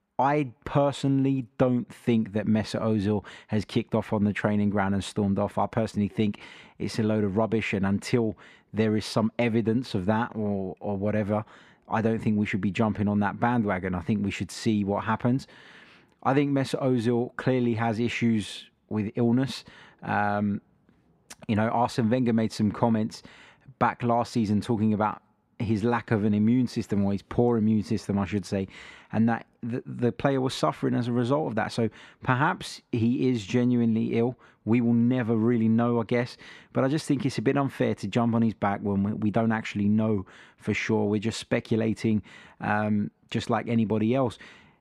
i personally don't think that messer ozil has kicked off on the training ground and stormed off. i personally think it's a load of rubbish and until there is some evidence of that or, or whatever, I don't think we should be jumping on that bandwagon. I think we should see what happens. I think Mess Ozil clearly has issues with illness. Um, you know, Arsene Wenger made some comments back last season talking about his lack of an immune system, or his poor immune system, I should say, and that. The player was suffering as a result of that. So perhaps he is genuinely ill. We will never really know, I guess. But I just think it's a bit unfair to jump on his back when we don't actually know for sure. We're just speculating, um, just like anybody else.